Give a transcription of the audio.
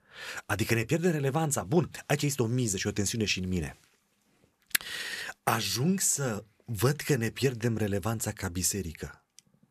Adică ne pierde relevanța. Bun, aici este o miză și o tensiune și în mine. Ajung să Văd că ne pierdem relevanța ca biserică.